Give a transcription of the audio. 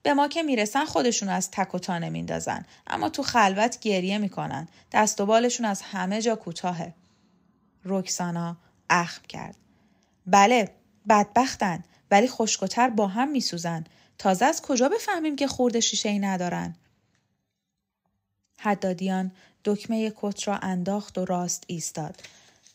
به ما که میرسن خودشون از تک و اما تو خلوت گریه میکنن دست و بالشون از همه جا کوتاهه رکسانا اخم کرد بله بدبختن ولی خشکتر با هم می سوزن. تازه از کجا بفهمیم که خورد شیشه ای ندارن؟ حدادیان حد دکمه کت را انداخت و راست ایستاد.